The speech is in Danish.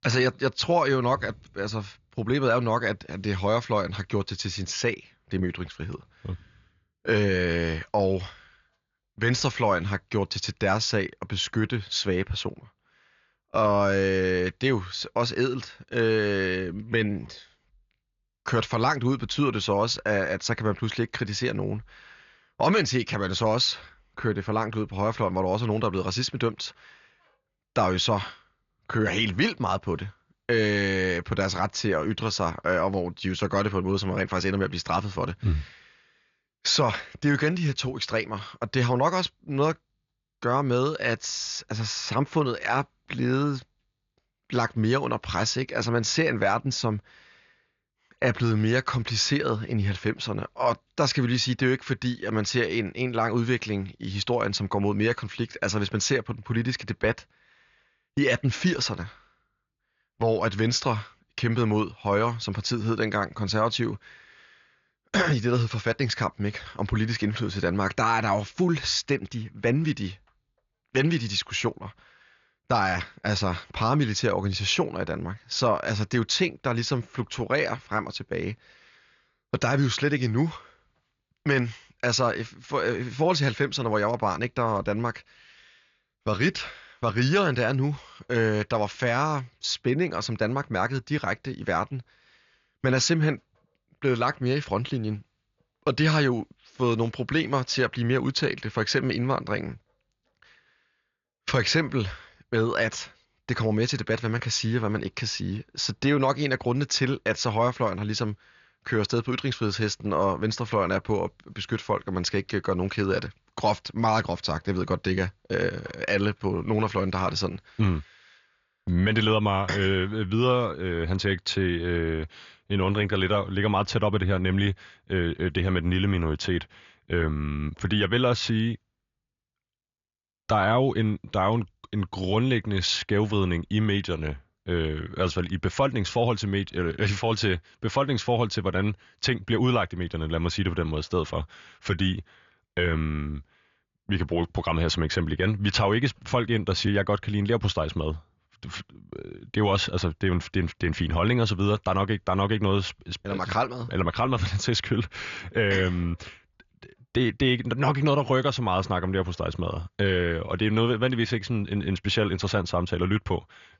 Altså, jeg, jeg tror jo nok, at altså problemet er jo nok, at, at det højre har gjort det til sin sag. Det er midt okay. øh, Og venstrefløjen har gjort det til deres sag at beskytte svage personer. Og øh, det er jo også edelt, øh, Men. Kørt for langt ud, betyder det så også, at, at så kan man pludselig ikke kritisere nogen. men set kan man så også køre det for langt ud på højrefløjen, hvor der også er nogen, der er blevet racismedømt, der jo så kører helt vildt meget på det, øh, på deres ret til at ytre sig, øh, og hvor de jo så gør det på en måde, som man rent faktisk ender med at blive straffet for det. Mm. Så det er jo igen de her to ekstremer, og det har jo nok også noget at gøre med, at altså, samfundet er blevet lagt mere under pres, ikke? Altså man ser en verden som er blevet mere kompliceret end i 90'erne. Og der skal vi lige sige, det er jo ikke fordi, at man ser en, en, lang udvikling i historien, som går mod mere konflikt. Altså hvis man ser på den politiske debat i 1880'erne, hvor et Venstre kæmpede mod Højre, som partiet hed dengang, konservativ, i det, der hed forfatningskampen ikke? om politisk indflydelse i Danmark, der er der jo fuldstændig vanvittige, vanvittige diskussioner. Der er altså paramilitære organisationer i Danmark. Så altså det er jo ting, der ligesom fluktuerer frem og tilbage. Og der er vi jo slet ikke endnu. Men altså, for, i forhold til 90'erne, hvor jeg var barn, ikke der, og Danmark var Danmark rigere end det er nu. Øh, der var færre spændinger, som Danmark mærkede direkte i verden. men er simpelthen blevet lagt mere i frontlinjen. Og det har jo fået nogle problemer til at blive mere udtalte. For eksempel med indvandringen. For eksempel ved, at det kommer med til debat, hvad man kan sige, og hvad man ikke kan sige. Så det er jo nok en af grundene til, at så højrefløjen har ligesom kørt sted på ytringsfrihedshesten, og venstrefløjen er på at beskytte folk, og man skal ikke gøre nogen kede af det. Groft, meget groft sagt. Jeg ved godt, det ikke er øh, alle på nogen af fløjen, der har det sådan. Mm. Men det leder mig øh, videre, øh, Hans ikke til øh, en undring, der ligger meget tæt op i det her, nemlig øh, det her med den lille minoritet. Øh, fordi jeg vil også sige, der er jo en, der er jo en en grundlæggende skævvridning i medierne, øh, altså i befolkningsforhold til medier, øh, i forhold til befolkningsforhold til hvordan ting bliver udlagt i medierne. Lad mig sige det på den måde i stedet for, fordi øh, vi kan bruge programmet her som eksempel igen. Vi tager jo ikke folk ind, der siger, jeg godt kan lide en lære på det, det er jo også, altså, det, er jo en, det er en fin holdning og så videre. Der er nok ikke, der er nok ikke noget sp- sp- eller makralmad. eller man krammer for den skyld. øh, det, det er nok ikke noget, der rykker så meget at snakke om det her på stejsmad. Øh, og det er nødvendigvis ikke sådan en, en speciel interessant samtale at lytte på.